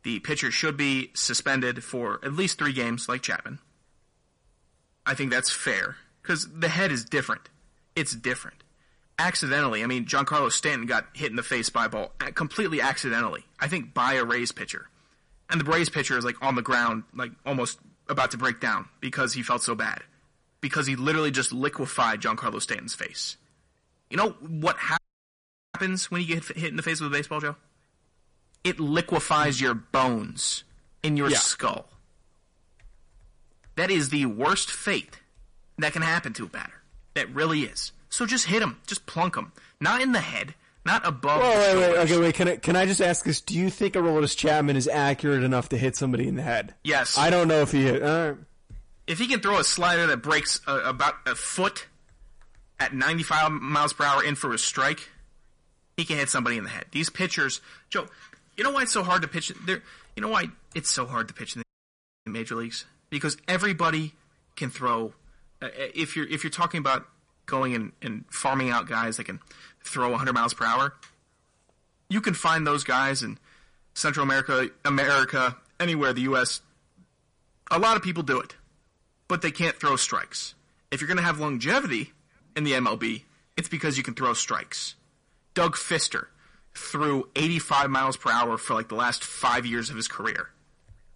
the pitcher should be suspended for at least three games like chapman i think that's fair because the head is different. it's different. accidentally, i mean, john carlos stanton got hit in the face by a ball, completely accidentally. i think by a ray's pitcher. and the ray's pitcher is like on the ground, like almost about to break down because he felt so bad. because he literally just liquefied john carlos stanton's face. you know what happens when you get hit in the face with a baseball, joe? it liquefies your bones in your yeah. skull. that is the worst fate that can happen to a batter that really is so just hit him just plunk him not in the head not above Whoa, the oh wait shoulders. wait okay wait, can i can i just ask this do you think a chapman is accurate enough to hit somebody in the head yes i don't know if he hit all right. if he can throw a slider that breaks a, about a foot at 95 miles per hour in for a strike he can hit somebody in the head these pitchers joe you know why it's so hard to pitch there you know why it's so hard to pitch in the major leagues because everybody can throw uh, if you're if you're talking about Going and farming out guys that can throw 100 miles per hour. You can find those guys in Central America, America, anywhere the U.S. A lot of people do it, but they can't throw strikes. If you're going to have longevity in the MLB, it's because you can throw strikes. Doug Pfister threw 85 miles per hour for like the last five years of his career,